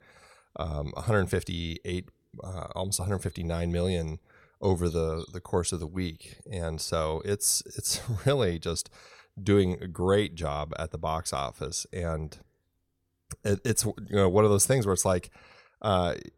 uh, almost 159 million over the the course of the week and so it's it's really just doing a great job at the box office and it, it's you know one of those things where it's like uh,